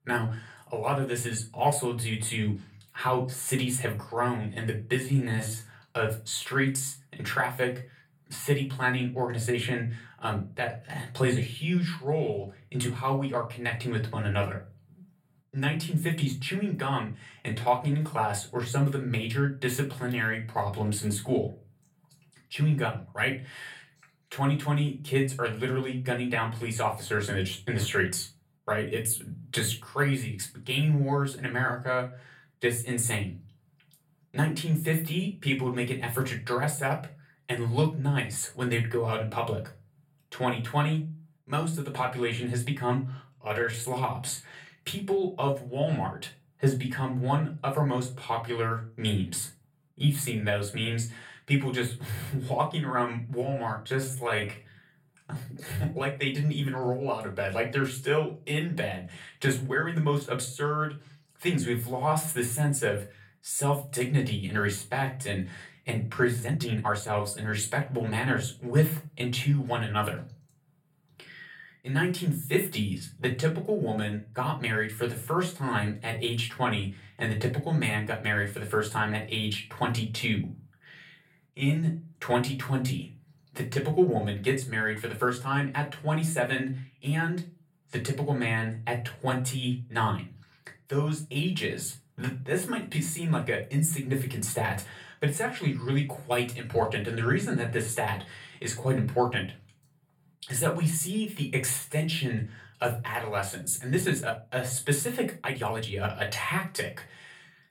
Now, a lot of this is also due to how cities have grown and the busyness of streets and traffic city planning organization um, that plays a huge role into how we are connecting with one another. 1950s, chewing gum and talking in class were some of the major disciplinary problems in school. Chewing gum, right? 2020, kids are literally gunning down police officers in the, in the streets, right? It's just crazy. gang wars in America, just insane. 1950, people would make an effort to dress up and look nice when they'd go out in public 2020 most of the population has become utter slops people of walmart has become one of our most popular memes you've seen those memes people just walking around walmart just like like they didn't even roll out of bed like they're still in bed just wearing the most absurd things we've lost the sense of self-dignity and respect and, and presenting ourselves in respectable manners with and to one another in 1950s the typical woman got married for the first time at age 20 and the typical man got married for the first time at age 22 in 2020 the typical woman gets married for the first time at 27 and the typical man at 29 those ages this might be, seem like an insignificant stat, but it's actually really quite important. And the reason that this stat is quite important is that we see the extension of adolescence. And this is a, a specific ideology, a, a tactic